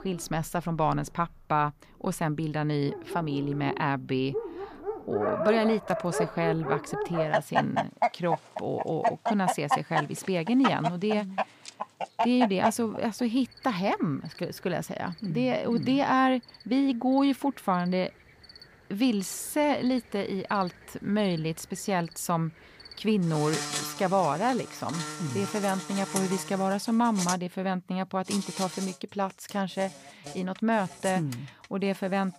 från barnens pappa och sen bildar ny familj med Abby och börja lita på sig själv, acceptera sin kropp och, och, och kunna se sig själv i spegeln igen. Och det mm. det, det, är ju det. Alltså, alltså hitta hem skulle, skulle jag säga. Mm. Det, och det är, Vi går ju fortfarande vilse lite i allt möjligt, speciellt som kvinnor ska vara liksom. Mm. Det är förväntningar på hur vi ska vara som mamma, det är förväntningar på att inte ta för mycket plats kanske i något möte mm. och det är